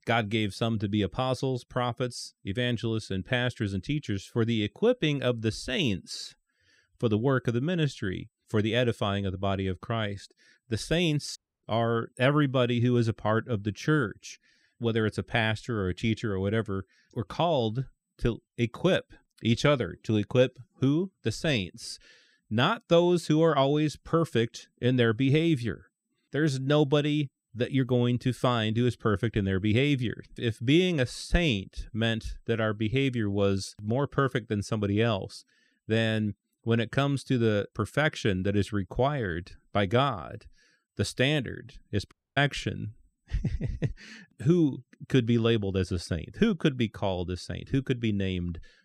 God gave some to be apostles, prophets, evangelists, and pastors and teachers for the equipping of the saints for the work of the ministry, for the edifying of the body of Christ. The saints are everybody who is a part of the church. Whether it's a pastor or a teacher or whatever, we're called to equip each other, to equip who? The saints, not those who are always perfect in their behavior. There's nobody that you're going to find who is perfect in their behavior. If being a saint meant that our behavior was more perfect than somebody else, then when it comes to the perfection that is required by God, the standard is perfection. Who could be labeled as a saint? Who could be called a saint? Who could be named